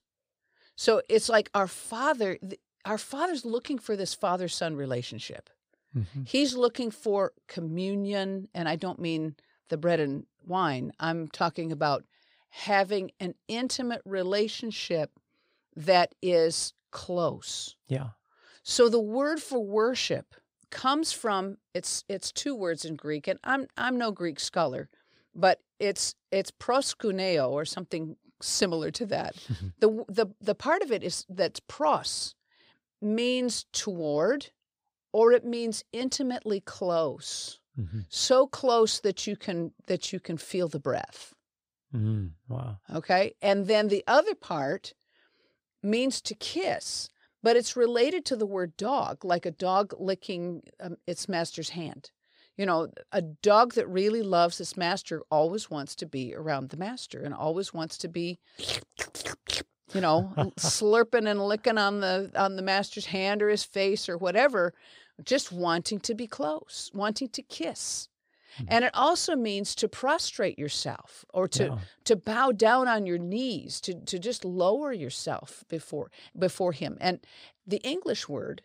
So, it's like our father, th- our father's looking for this father son relationship. Mm-hmm. He's looking for communion. And I don't mean the bread and wine. I'm talking about having an intimate relationship that is close. Yeah. So, the word for worship comes from it's it's two words in greek and i'm i'm no greek scholar but it's it's proskuneo or something similar to that mm-hmm. the, the the part of it is that's pros means toward or it means intimately close mm-hmm. so close that you can that you can feel the breath mm-hmm. wow okay and then the other part means to kiss but it's related to the word dog like a dog licking um, its master's hand you know a dog that really loves its master always wants to be around the master and always wants to be you know slurping and licking on the on the master's hand or his face or whatever just wanting to be close wanting to kiss and it also means to prostrate yourself or to, yeah. to bow down on your knees, to, to just lower yourself before, before Him. And the English word